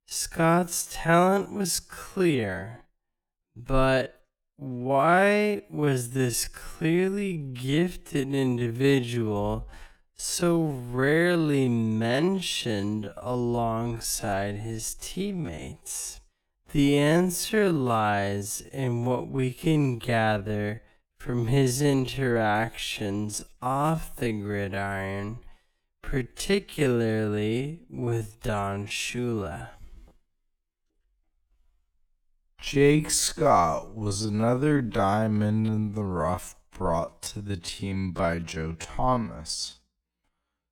Scott's talent was clear, but why was this clearly gifted individual so rarely mentioned alongside his teammates? The answer lies in what we can gather from his interactions off the gridiron, particularly with Don Shula. Jake Scott was another diamond in the rough brought to the team by Joe Thomas.